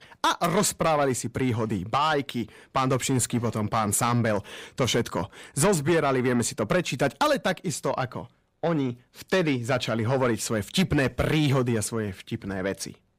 a rozprávali si príhody, bájky, pán Dobšinský, potom pán Sambel, to všetko zozbierali, vieme si to prečítať, ale takisto ako oni vtedy začali hovoriť svoje vtipné príhody a svoje vtipné veci.